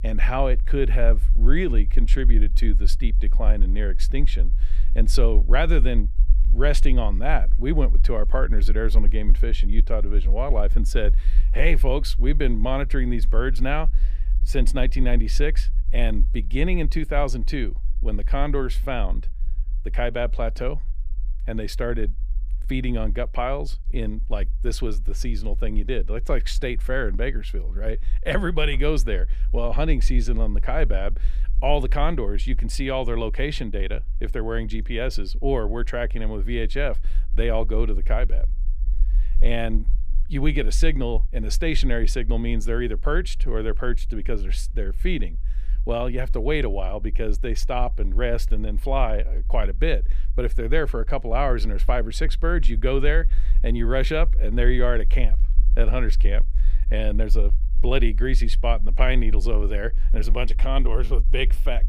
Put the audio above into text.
and how it could have really contributed to the steep decline and near extinction. And so rather than Resting on that, we went with to our partners at Arizona Game and Fish and Utah Division of Wildlife and said, Hey, folks, we've been monitoring these birds now since 1996. And beginning in 2002, when the condors found the Kaibab Plateau and they started Feeding on gut piles in, like, this was the seasonal thing you did. It's like state fair in Bakersfield, right? Everybody goes there. Well, hunting season on the Kaibab, all the condors, you can see all their location data if they're wearing GPSs or we're tracking them with VHF. They all go to the Kaibab. And you, we get a signal, and a stationary signal means they're either perched or they're perched because they're, they're feeding. Well, you have to wait a while because they stop and rest and then fly quite a bit. But if they're there for a couple hours and there's five or six birds, you go there and you rush up, and there you are at a camp, at a hunter's camp. And there's a bloody, greasy spot in the pine needles over there, and there's a bunch of condors with big, fat